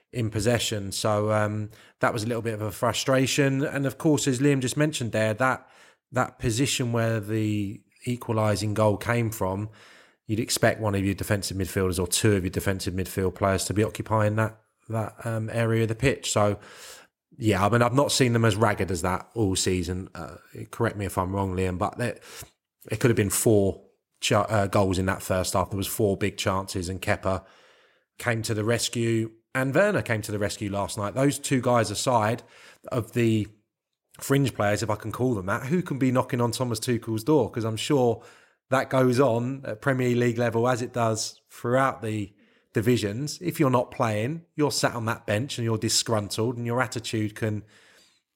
In possession, so um, that was a little bit of a frustration. And of course, as Liam just mentioned there, that that position where the equalising goal came from, you'd expect one of your defensive midfielders or two of your defensive midfield players to be occupying that that um, area of the pitch. So, yeah, I mean, I've not seen them as ragged as that all season. Uh, Correct me if I'm wrong, Liam, but it it could have been four uh, goals in that first half. There was four big chances, and Kepper came to the rescue. And Werner came to the rescue last night. Those two guys aside, of the fringe players, if I can call them that, who can be knocking on Thomas Tuchel's door? Because I'm sure that goes on at Premier League level, as it does throughout the divisions. If you're not playing, you're sat on that bench and you're disgruntled, and your attitude can